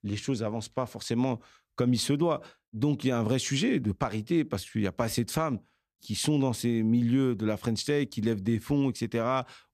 les choses avancent pas forcément comme il se doit. Donc, il y a un vrai sujet de parité parce qu'il n'y a pas assez de femmes. Qui sont dans ces milieux de la French Tech, qui lèvent des fonds, etc.,